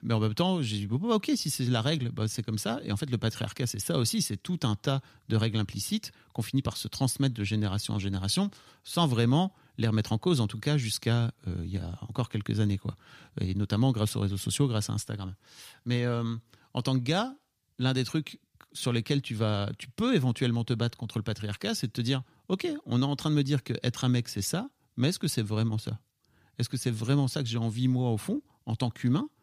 mais en même temps j'ai dit bah, ok si c'est la règle bah, c'est comme ça et en fait le patriarcat c'est ça aussi c'est tout un tas de règles implicites qu'on finit par se transmettre de génération en génération sans vraiment les remettre en cause, en tout cas jusqu'à euh, il y a encore quelques années. Quoi. Et notamment grâce aux réseaux sociaux, grâce à Instagram. Mais euh, en tant que gars, l'un des trucs sur lesquels tu vas, tu peux éventuellement te battre contre le patriarcat, c'est de te dire, OK, on est en train de me dire qu'être un mec c'est ça, mais est-ce que c'est vraiment ça Est-ce que c'est vraiment ça que j'ai envie, moi, au fond, en tant qu'humain